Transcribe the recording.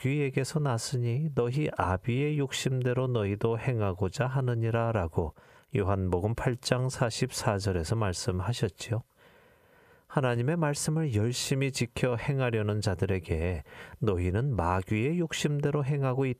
났으니 너희 아비의 욕심대로 너희도 행하고자 하느니라. 라고 요한복음 8장 44절에서 말씀하셨지요. 하나님의 말씀을 열심히 지켜 행하려는 자들에게 너희는 마귀의 욕심대로 행하고